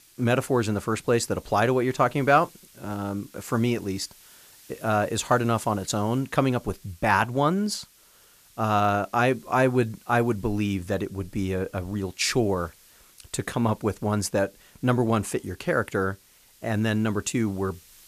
metaphors in the first place that apply to what you're talking about, um, for me at least, uh, is hard enough on its own. Coming up with bad ones, uh, I I would I would believe that it would be a, a real chore to come up with ones that number one fit your character, and then number two were